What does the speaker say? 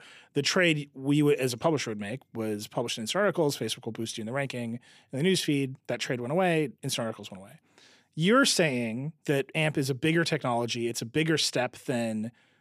the trade we as a publisher would make was publish in instant articles facebook will boost you in the ranking in the news feed that trade went away instant articles went away you're saying that amp is a bigger technology it's a bigger step than